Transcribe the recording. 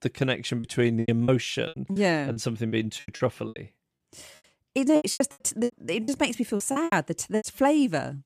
the connection between the emotion yeah. and something being too truffly you know, it's just that it just makes me feel sad the, t- the flavor